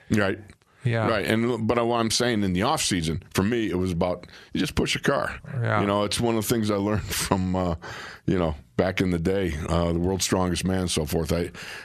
right yeah right and but what i'm saying in the off season for me it was about you just push a car yeah you know it's one of the things i learned from uh you know back in the day uh the world's strongest man and so forth i